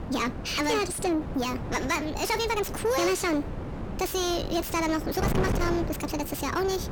Ja, aber. Ja, das stimmt. Ja. War, war, ist auf jeden Fall ganz cool. Ja, mal schauen. Dass sie jetzt da dann noch sowas gemacht haben. Das gab es ja letztes Jahr auch nicht.